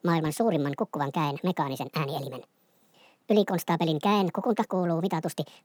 maailman suurimman kukkuvan käen mekaanisen äänielimen. Ylikonstaapelin käen kukunta kuuluu mitatusti